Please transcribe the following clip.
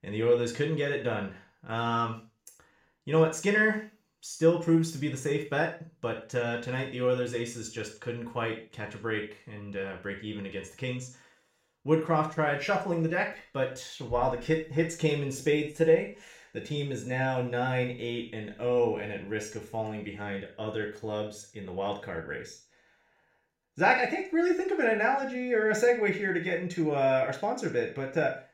and the Oilers couldn't get it done. Um, you know what, Skinner. Still proves to be the safe bet, but uh, tonight the Oilers' aces just couldn't quite catch a break and uh, break even against the Kings. Woodcroft tried shuffling the deck, but while the kit hits came in spades today, the team is now nine eight and O and at risk of falling behind other clubs in the wildcard race. Zach, I can't really think of an analogy or a segue here to get into uh, our sponsor a bit, but uh,